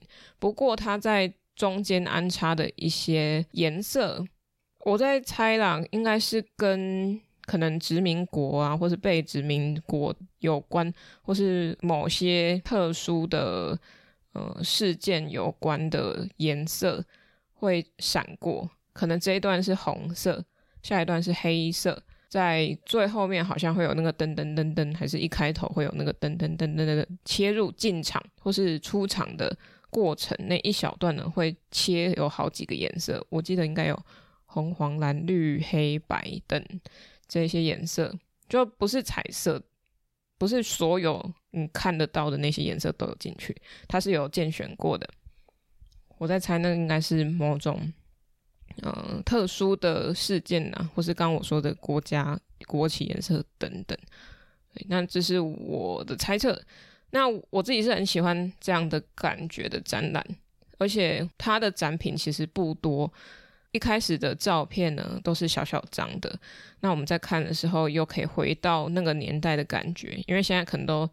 。不过他在中间安插的一些颜色，我在猜啦，应该是跟可能殖民国啊，或是被殖民国有关，或是某些特殊的。呃，事件有关的颜色会闪过，可能这一段是红色，下一段是黑色，在最后面好像会有那个噔噔噔噔，还是一开头会有那个噔噔噔噔噔切入进场或是出场的过程那一小段呢，会切有好几个颜色，我记得应该有红、黄、蓝、绿、黑、白等这些颜色，就不是彩色，不是所有。你看得到的那些颜色都有进去，它是有鉴选过的。我在猜，那应该是某种嗯、呃、特殊的事件啊，或是刚刚我说的国家国企颜色等等。那这是我的猜测。那我自己是很喜欢这样的感觉的展览，而且它的展品其实不多。一开始的照片呢，都是小小张的。那我们在看的时候，又可以回到那个年代的感觉。因为现在可能都